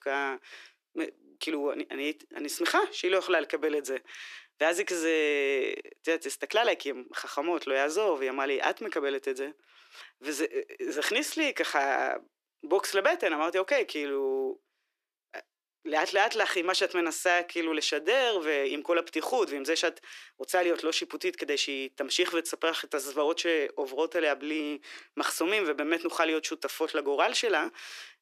כאילו אני, אני, אני שמחה שהיא לא יכולה לקבל את זה. ואז היא כזה, את יודעת, הסתכלה עליי כי הם חכמות, לא יעזור, והיא אמרה לי את מקבלת את זה. וזה זה הכניס לי ככה בוקס לבטן, אמרתי אוקיי, כאילו, לאט לאט לך עם מה שאת מנסה כאילו לשדר, ועם כל הפתיחות, ועם זה שאת רוצה להיות לא שיפוטית כדי שהיא תמשיך ותספר לך את הזוועות שעוברות עליה בלי מחסומים, ובאמת נוכל להיות שותפות לגורל שלה.